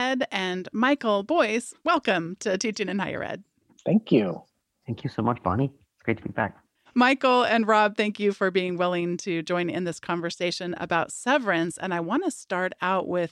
And Michael Boyce, welcome to Teaching in Higher Ed. Thank you. Thank you so much, Bonnie. It's great to be back. Michael and Rob, thank you for being willing to join in this conversation about severance. And I want to start out